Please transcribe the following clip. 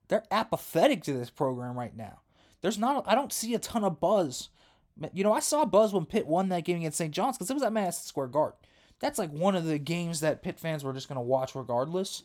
they're apathetic to this program right now. There's not I don't see a ton of buzz. You know, I saw buzz when Pitt won that game against St. John's because it was at Madison Square Garden. That's like one of the games that Pitt fans were just gonna watch regardless,